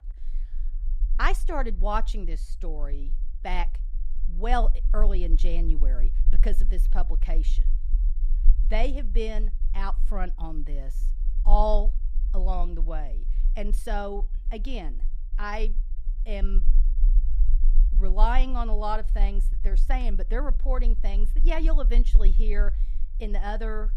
I started watching this story back well early in January because of this publication. They have been out front on this all along the way. And so again, I am relying on a lot of things that they're saying, but they're reporting things that yeah, you'll eventually hear in the other